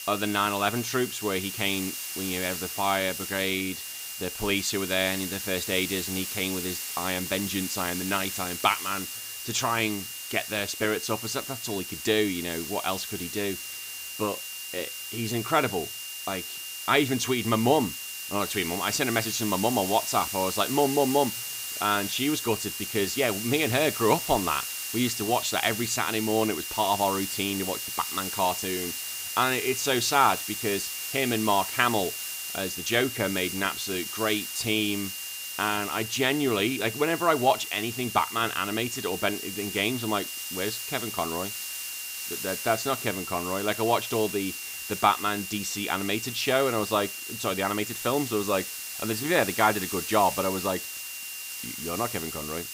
of the nine eleven troops where he came, when you have the fire brigade, the police who were there, and the first aiders, and he came with his I am Vengeance, I am the Knight, I am Batman to try and get their spirits up. That's all he could do, you know, what else could he do? But, He's incredible. Like, I even tweeted my mum. Tweet, I sent a message to my mum on WhatsApp. I was like, mum, mum, mum. And she was gutted because, yeah, me and her grew up on that. We used to watch that every Saturday morning. It was part of our routine to watch the Batman cartoon. And it's so sad because him and Mark Hamill as the Joker made an absolute great team. And I genuinely, like, whenever I watch anything Batman animated or in games, I'm like, where's Kevin Conroy? That's not Kevin Conroy. Like I watched all the the Batman DC animated show, and I was like, sorry, the animated films. I was like, and this like, yeah, The guy did a good job, but I was like, you're not Kevin Conroy.